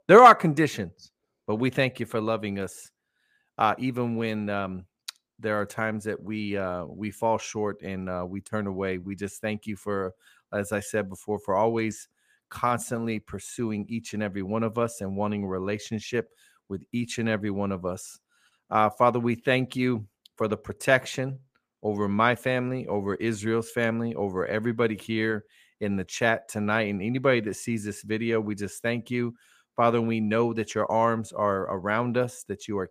there are conditions but we thank you for loving us uh, even when um, there are times that we uh, we fall short and uh, we turn away we just thank you for as I said before for always constantly pursuing each and every one of us and wanting a relationship. With each and every one of us. Uh, Father, we thank you for the protection over my family, over Israel's family, over everybody here in the chat tonight. And anybody that sees this video, we just thank you. Father, we know that your arms are around us, that you